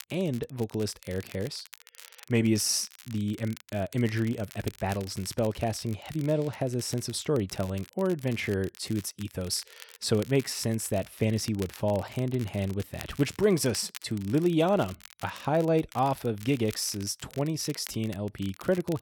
and vocalist Eric Harris. Maybe it's the uh, imagery of epic battles and spellcasting, heavy metal has a sense of storytelling or adventure to its ethos, so it makes sense that fantasy would fall hand in hand with that. Which brings us to Liliana, a highlight off of Gigix's 2016 LP Critical